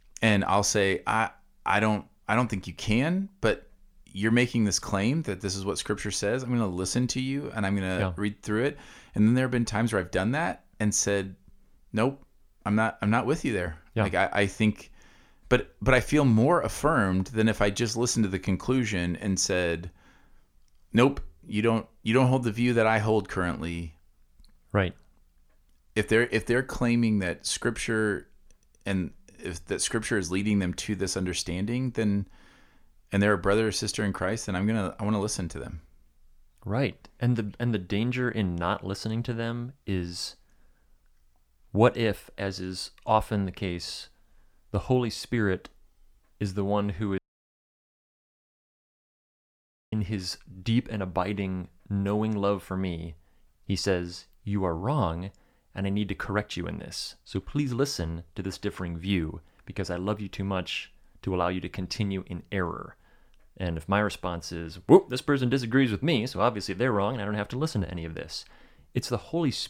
and i'll say i i don't i don't think you can but you're making this claim that this is what scripture says i'm gonna listen to you and i'm gonna yeah. read through it and then there have been times where i've done that and said nope i'm not i'm not with you there yeah. like I, I think but but i feel more affirmed than if i just listened to the conclusion and said nope You don't you don't hold the view that I hold currently. Right. If they're if they're claiming that scripture and if that scripture is leading them to this understanding, then and they're a brother or sister in Christ, then I'm gonna I wanna listen to them. Right. And the and the danger in not listening to them is what if, as is often the case, the Holy Spirit is the one who is in his deep and abiding, knowing love for me, he says, You are wrong, and I need to correct you in this. So please listen to this differing view because I love you too much to allow you to continue in error. And if my response is, Whoop, this person disagrees with me, so obviously they're wrong, and I don't have to listen to any of this. It's the Holy